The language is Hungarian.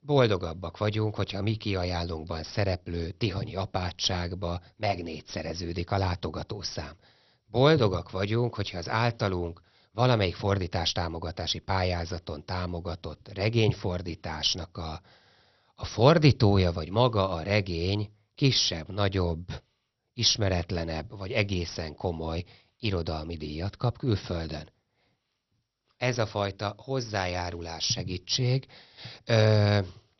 Boldogabbak vagyunk, hogyha a mi kiajánlunkban szereplő tihanyi apátságba szereződik a látogatószám. Boldogak vagyunk, hogyha az általunk valamelyik fordítástámogatási pályázaton támogatott regényfordításnak a a fordítója, vagy maga a regény kisebb-nagyobb ismeretlenebb vagy egészen komoly irodalmi díjat kap külföldön. Ez a fajta hozzájárulás segítség.